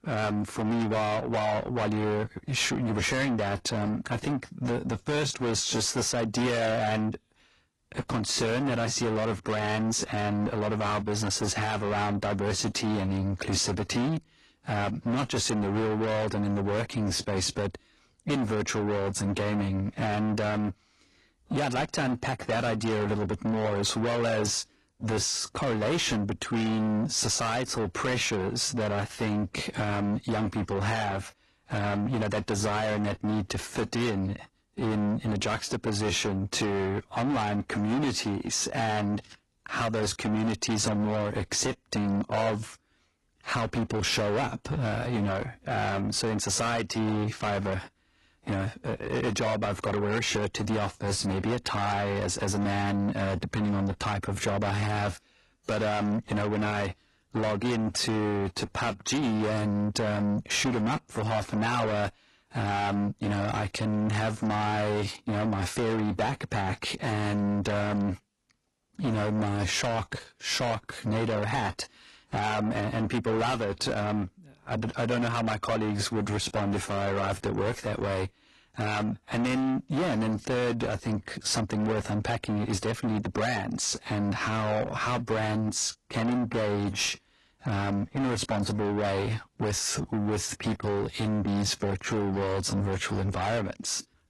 Um, for me, while while, while you sh- you were sharing that, um, I think the the first was just this idea and a concern that I see a lot of brands and a lot of our businesses have around diversity and inclusivity, uh, not just in the real world and in the working space, but in virtual worlds and gaming. And um, yeah, I'd like to unpack that idea a little bit more, as well as this correlation between societal pressures that I think um, young people have um, you know that desire and that need to fit in in in a juxtaposition to online communities and how those communities are more accepting of how people show up uh, you know um, so in society if I have a you know a job i've got to wear a shirt to the office maybe a tie as as a man uh, depending on the type of job i have but um, you know when i log into, to pubg and um, shoot them up for half an hour um, you know i can have my you know my fairy backpack and um, you know my shark shark nato hat um, and, and people love it um, I, d- I don't know how my colleagues would respond if I arrived at work that way, um, and then yeah, and then third, I think something worth unpacking is definitely the brands and how how brands can engage um, in a responsible way with with people in these virtual worlds and virtual environments.